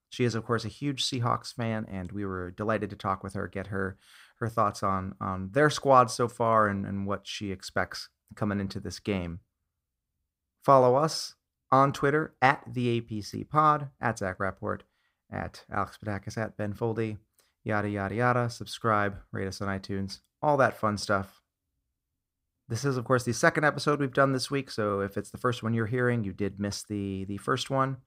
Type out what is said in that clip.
She is, of course, a huge Seahawks fan, and we were delighted to talk with her, get her her thoughts on on their squad so far, and, and what she expects coming into this game. Follow us on Twitter at the APC Pod, at Zach Rapport, at Alex Patakis, at Ben Foldy, yada yada yada. Subscribe, rate us on iTunes, all that fun stuff. This is, of course, the second episode we've done this week. So if it's the first one you're hearing, you did miss the the first one.